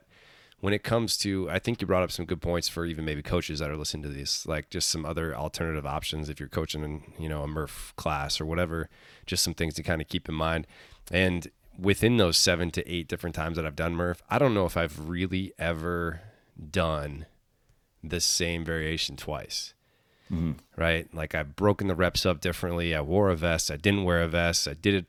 when it comes to, I think you brought up some good points for even maybe coaches that are listening to these, like just some other alternative options if you're coaching in, you know, a Murph class or whatever, just some things to kind of keep in mind. And within those seven to eight different times that I've done Murph, I don't know if I've really ever done the same variation twice, mm-hmm. right? Like, I've broken the reps up differently. I wore a vest. I didn't wear a vest. I did it